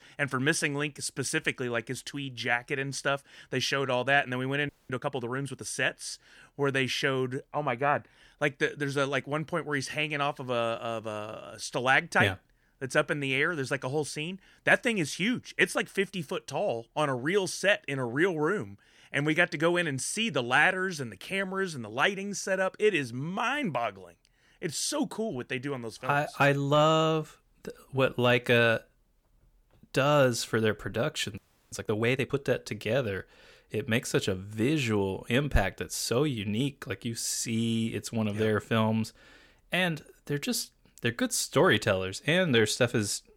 and for Missing Link specifically, like his tweed jacket and stuff, they showed all that, and then we went into a couple of the rooms with the sets where they showed, oh my god, like the, there's a like one point where he's hanging off of a of a stalagmite yeah. that's up in the air, there's like a whole scene, that thing is huge, it's like fifty foot tall on a real set in a real room. And we got to go in and see the ladders and the cameras and the lighting set up. It is mind boggling. It's so cool what they do on those films. I, I love what Leica does for their productions. Like the way they put that together, it makes such a visual impact that's so unique. Like you see, it's one of yep. their films, and they're just. They're good storytellers, and their stuff is,